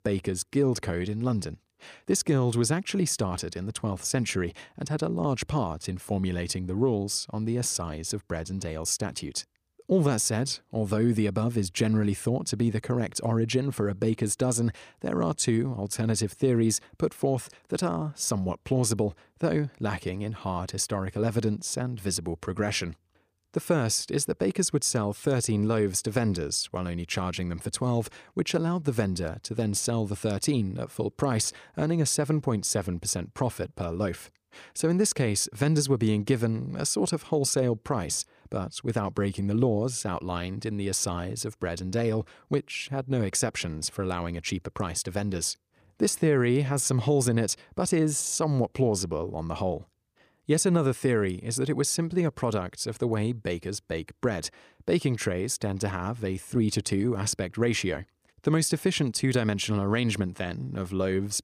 Bakers Guild Code in London. This guild was actually started in the 12th century and had a large part in formulating the rules on the Assize of Bread and Ale statute. All that said, although the above is generally thought to be the correct origin for a baker's dozen, there are two alternative theories put forth that are somewhat plausible, though lacking in hard historical evidence and visible progression. The first is that bakers would sell 13 loaves to vendors while only charging them for 12, which allowed the vendor to then sell the 13 at full price, earning a 7.7% profit per loaf. So, in this case, vendors were being given a sort of wholesale price, but without breaking the laws outlined in the Assize of Bread and Ale, which had no exceptions for allowing a cheaper price to vendors. This theory has some holes in it, but is somewhat plausible on the whole. Yet another theory is that it was simply a product of the way bakers bake bread. Baking trays tend to have a 3 to 2 aspect ratio. The most efficient two-dimensional arrangement then of loaves,